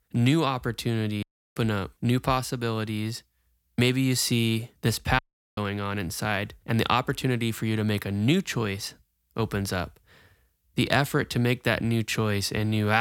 New opportunities open up, new possibilities. Maybe you see this pattern going on inside, and the opportunity for you to make a new choice opens up. The effort to make that new choice and new